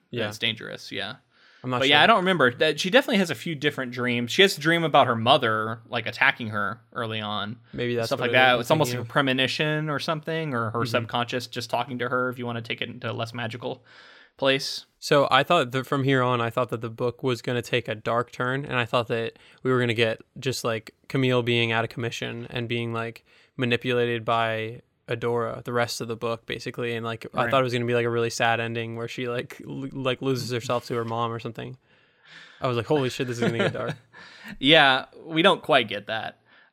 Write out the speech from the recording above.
Yeah. It's dangerous, yeah. I'm not but sure. yeah, I don't remember. That she definitely has a few different dreams. She has a dream about her mother like attacking her early on. Maybe that's stuff like really that. It's almost like a of. premonition or something, or her mm-hmm. subconscious just talking to her if you want to take it into a less magical place. So I thought that from here on I thought that the book was going to take a dark turn and I thought that we were going to get just like Camille being out of commission and being like manipulated by Adora, the rest of the book basically, and like right. I thought it was gonna be like a really sad ending where she like l- like loses herself to her mom or something. I was like, Holy shit, this is gonna get dark! yeah, we don't quite get that.